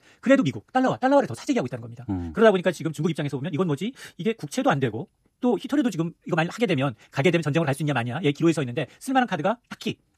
그래도 미국 달러화, 달러화를 더 사재기하고 있다는 겁니다. 음. 그러다 보니까 지금 중국 입장에서 보면 이건 뭐지? 이게 국채도 안 되고 또 히터리도 지금 이거 만약 하게 되면 가게 되면 전쟁으로 갈수 있냐 마냐 얘 기로에서 있는데 쓸만한 카드가 딱히